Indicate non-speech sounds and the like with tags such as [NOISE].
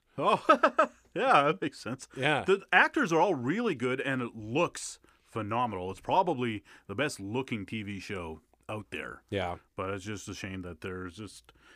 Oh, [LAUGHS] yeah, that makes sense. Yeah, the actors are all really good, and it looks Phenomenal. It's probably the best looking TV show out there. Yeah. But it's just a shame that there's just